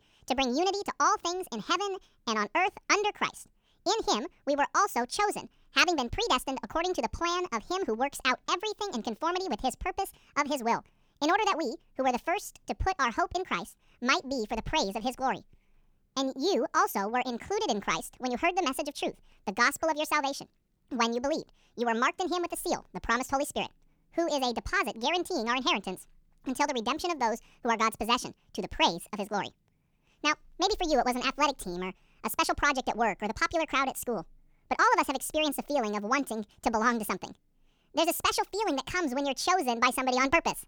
To bring unity to all things in heaven and on earth under Christ. In Him we were also chosen, having been predestined according to the plan of Him who works out everything in conformity with His purpose of His will, in order that we, who were the first to put our hope in Christ, might be for the praise of His glory. And you also were included in Christ when you heard the message of truth, the gospel of your salvation. When you believed, you were marked in him with the seal, the promised Holy Spirit, who is a deposit guaranteeing our inheritance until the redemption of those who are God's possession, to the praise of his glory. Now, maybe for you it was an athletic team or a special project at work or the popular crowd at school. But all of us have experienced a feeling of wanting to belong to something. There's a special feeling that comes when you're chosen by somebody on purpose.